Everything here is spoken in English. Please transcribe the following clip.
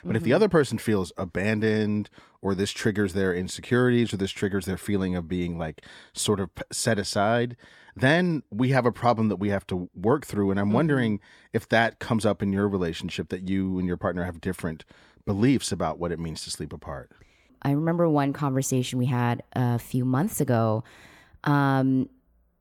if the other person feels abandoned, or this triggers their insecurities, or this triggers their feeling of being like sort of set aside, then we have a problem that we have to work through. And I'm mm-hmm. wondering if that comes up in your relationship that you and your partner have different beliefs about what it means to sleep apart. I remember one conversation we had a few months ago um,